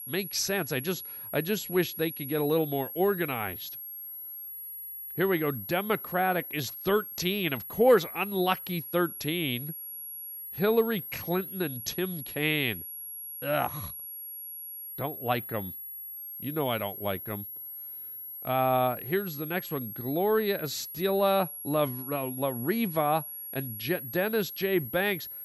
Makes sense. I just, I just wish they could get a little more organized. Here we go. Democratic is 13. Of course, unlucky 13. Hillary Clinton and Tim Kaine. Ugh. Don't like them. You know I don't like them. Uh, here's the next one Gloria Estela La, La, La Riva and Je- Dennis J. Banks